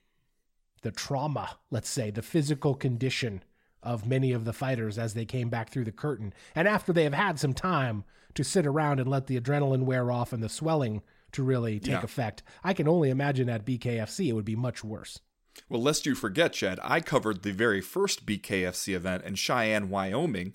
the trauma, let's say, the physical condition of many of the fighters as they came back through the curtain, and after they have had some time to sit around and let the adrenaline wear off and the swelling to really take yeah. effect, I can only imagine at BKFC it would be much worse. Well, lest you forget, Chad, I covered the very first BKFC event in Cheyenne, Wyoming.